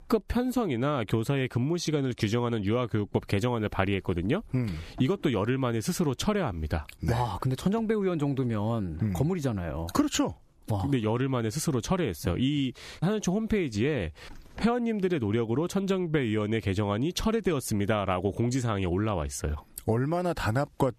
편성이나 교사의 근무 시간을 규정하는 유아교육법 개정안을 발의했거든요. 음. 이것도 열흘 만에 스스로 철회합니다. 네. 와, 근데 천정배 의원 정도면 음. 거물이잖아요 그렇죠. 근데 와. 열흘 만에 스스로 철회했어요. 음. 이 한현 총 홈페이지에 회원님들의 노력으로 천정배 의원의 개정안이 철회되었습니다라고 공지사항이 올라와 있어요. 얼마나 단합과